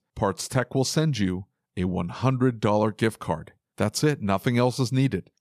Parts Tech will send you a $100 gift card. That's it. Nothing else is needed.